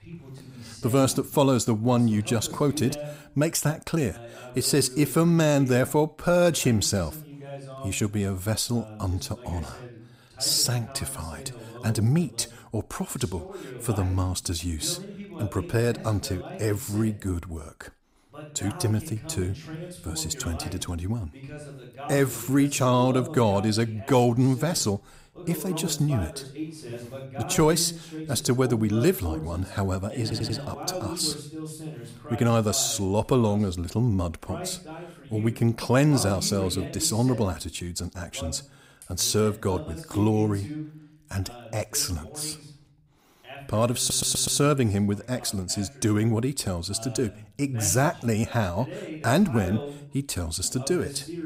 The verse that follows the one you just quoted makes that clear. It says, If a man therefore purge himself, he shall be a vessel unto honour, sanctified and meet or profitable for the Master's use and prepared unto every good work. 2 Timothy 2, verses 20 to 21. Every child of God is a golden vessel if they just knew it. The choice as to whether we live like one, however, is up to us. We can either slop along as little mudpots, or we can cleanse ourselves of dishonourable attitudes and actions and serve God with glory and excellence. Part of serving Him with excellence is doing what He tells us to do, exactly how and when He tells us to do it.